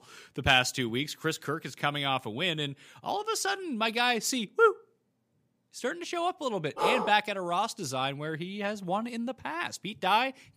the past two weeks. Chris Kirk is coming off a win. And all of a sudden, my guy, see, woo. Starting to show up a little bit and back at a Ross design where he has won in the past. Pete Dye,